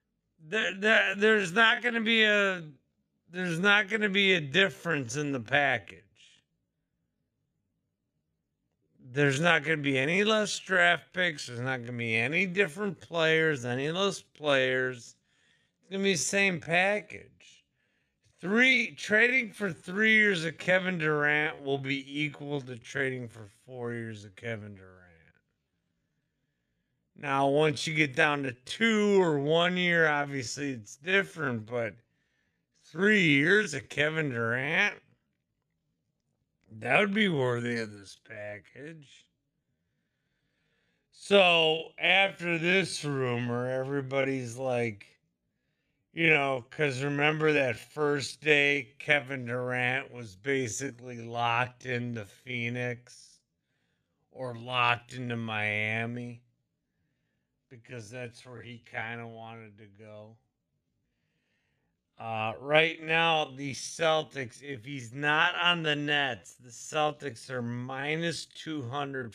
there's not going to be a, there's not going to be a difference in the package. There's not going to be any less draft picks. There's not gonna be any different players, any less players. It's gonna be the same package. Three trading for three years of Kevin Durant will be equal to trading for four years of Kevin Durant. Now, once you get down to two or one year, obviously it's different, but three years of Kevin Durant, that would be worthy of this package. So after this rumor, everybody's like, you know, because remember that first day Kevin Durant was basically locked into Phoenix or locked into Miami because that's where he kind of wanted to go. Uh, right now, the Celtics—if he's not on the Nets—the Celtics are minus two hundred